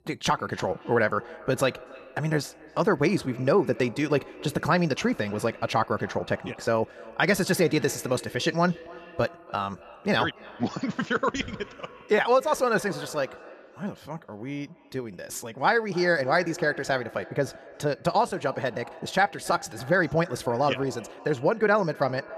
it, chakra control or whatever. But it's like, I mean, there's other ways we have know that they do. Like just the climbing the tree thing was like a chakra control technique. Yeah. So I guess it's just the idea that this is the most efficient one. But um, you it's know, very if you're reading it though. Yeah, well, it's also one of those things. It's just like, why the fuck are we? doing this like why are we here and why are these characters having to fight because to to also jump ahead nick this chapter sucks it is very pointless for a lot yeah. of reasons there's one good element from it